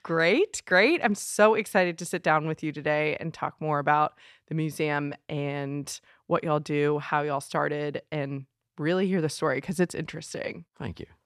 great great i'm so excited to sit down with you today and talk more about the museum and what y'all do how y'all started and really hear the story cuz it's interesting. Thank you.